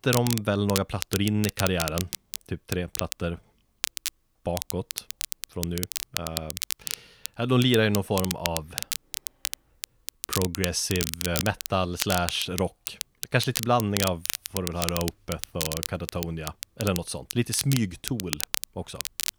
dem väl några plattor in i karriären typ tre plattor bakåt från nu eh, de lirar i någon form av progressive metal slash rock kanske lite blandning av Får du väl höra Opeth och Catatonia eller något sånt. Lite smygtool också.